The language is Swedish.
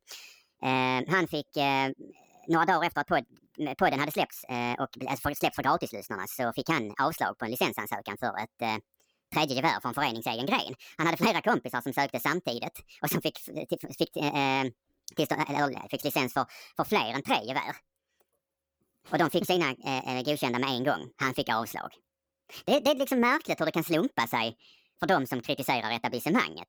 Eh, han fick... Eh, några dagar efter att podd, podden hade släppts eh, och alltså, släppts för gratislyssnarna så fick han avslag på en licensansökan för ett eh, tredje gevär från föreningens egen gren. Han hade flera kompisar som sökte samtidigt och som fick... T- f- fick eh, de, fick licens för, för fler än tre gevär. Och de fick sina eh, godkända med en gång. Han fick avslag. Det, det är liksom märkligt hur det kan slumpa sig för de som kritiserar